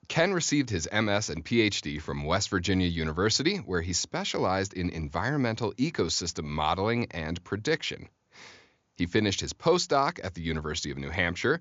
Ken received his MS and PhD from West Virginia University, where he specialized in environmental ecosystem modeling and prediction. He finished his postdoc at the University of New Hampshire,